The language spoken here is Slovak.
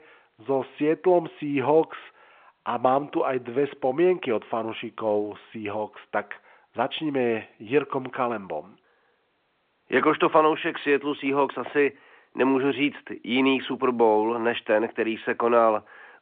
so Sietlom Seahawks a mám tu aj dve spomienky od fanušikov Seahawks, tak začníme Jirkom Kalembom. Jakožto fanoušek Sietlu Seahawks asi nemůžu říct jiný Super Bowl než ten, který se konal